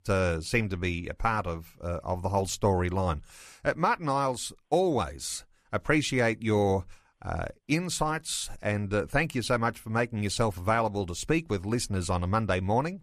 uh, seem to be a part of uh, of the whole storyline. Uh, Martin Isles always appreciate your uh, insights and uh, thank you so much for making yourself available to speak with listeners on a Monday morning.